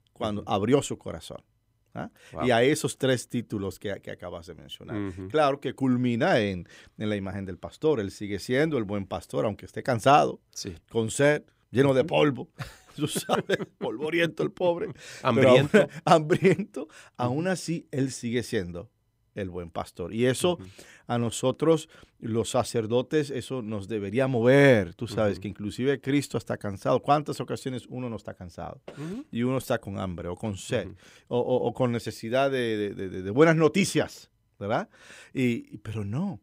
Cuando abrió su corazón. ¿eh? Wow. Y a esos tres títulos que, que acabas de mencionar. Uh-huh. Claro que culmina en, en la imagen del pastor. Él sigue siendo el buen pastor, aunque esté cansado, sí. con ser lleno de polvo, tú sabes, polvoriento el pobre, hambriento, pero, ¿hambriento? ¿Hambriento? ¿Sí? aún así, él sigue siendo el buen pastor. Y eso uh-huh. a nosotros, los sacerdotes, eso nos debería mover, tú sabes, uh-huh. que inclusive Cristo está cansado. ¿Cuántas ocasiones uno no está cansado? Uh-huh. Y uno está con hambre o con sed uh-huh. o, o, o con necesidad de, de, de, de buenas noticias, ¿verdad? Y, pero no,